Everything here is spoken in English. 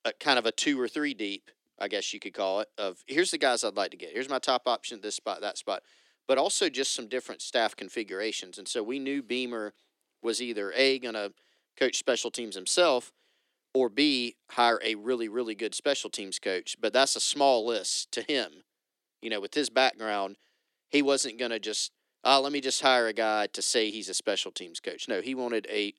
a kind of a two or three deep, I guess you could call it. Of here's the guys I'd like to get. Here's my top option at this spot, that spot but also just some different staff configurations and so we knew beamer was either a going to coach special teams himself or b hire a really really good special teams coach but that's a small list to him you know with his background he wasn't going to just oh, let me just hire a guy to say he's a special teams coach no he wanted a,